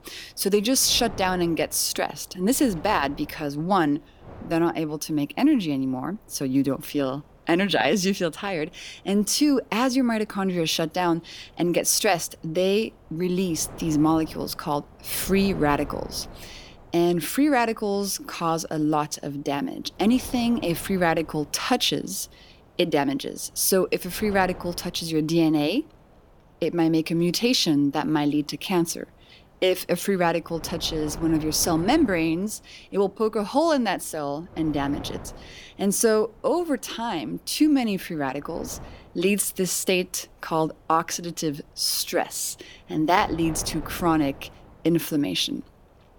So they just shut down and get stressed. And this is bad because, one, they're not able to make energy anymore. So you don't feel energized. You feel tired. And two, as your mitochondria shut down and get stressed, they release these molecules called free radicals and free radicals cause a lot of damage anything a free radical touches it damages so if a free radical touches your dna it might make a mutation that might lead to cancer if a free radical touches one of your cell membranes it will poke a hole in that cell and damage it and so over time too many free radicals leads to this state called oxidative stress and that leads to chronic inflammation